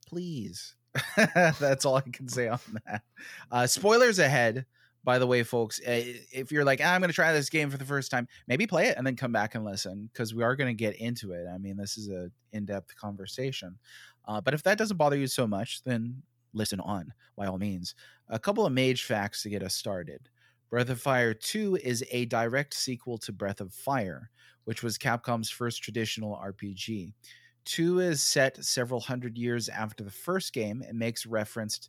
please That's all I can say on that. Uh, spoilers ahead, by the way, folks. If you're like, ah, I'm going to try this game for the first time, maybe play it and then come back and listen, because we are going to get into it. I mean, this is a in-depth conversation. Uh, but if that doesn't bother you so much, then listen on, by all means. A couple of mage facts to get us started: Breath of Fire Two is a direct sequel to Breath of Fire, which was Capcom's first traditional RPG. Two is set several hundred years after the first game and makes reference